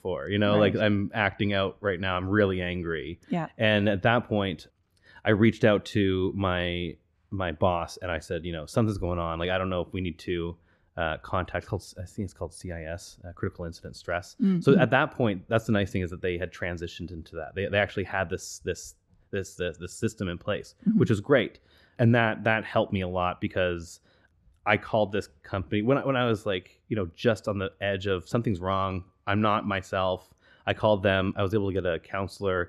you know? Right. like I'm acting out right now. I'm really angry. Yeah, And at that point, I reached out to my my boss, and I said, "You know, something's going on. Like I don't know if we need to. Uh, contact calls I think it's called CIS uh, critical incident stress mm-hmm. so at that point that's the nice thing is that they had transitioned into that they, they actually had this this this the this, this system in place mm-hmm. which is great and that that helped me a lot because I called this company when I, when I was like you know just on the edge of something's wrong I'm not myself. I called them. I was able to get a counselor.